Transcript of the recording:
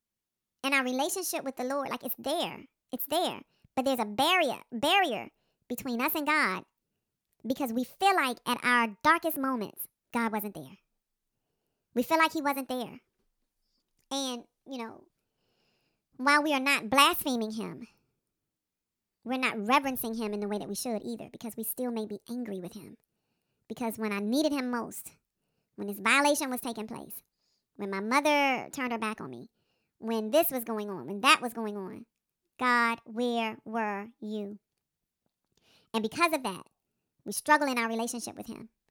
and our relationship with the lord like it's there it's there but there's a barrier barrier between us and god because we feel like at our darkest moments god wasn't there we feel like he wasn't there and you know while we are not blaspheming him we're not reverencing him in the way that we should either because we still may be angry with him because when I needed him most, when this violation was taking place, when my mother turned her back on me, when this was going on, when that was going on, God, where were you? And because of that, we struggle in our relationship with him